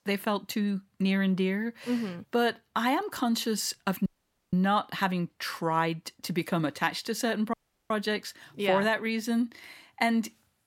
they felt too near and dear, mm-hmm. but I am conscious of not having tried to become attached to certain projects yeah. for that reason. And